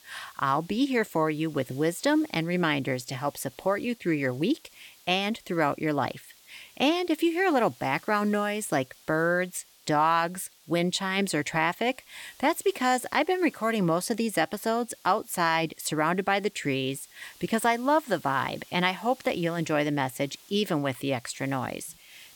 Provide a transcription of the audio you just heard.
I'll be here for you with wisdom and reminders to help support you through your week and throughout your life. And if you hear a little background noise like birds, Dogs, wind chimes, or traffic? That's because I've been recording most of these episodes outside, surrounded by the trees, because I love the vibe and I hope that you'll enjoy the message, even with the extra noise.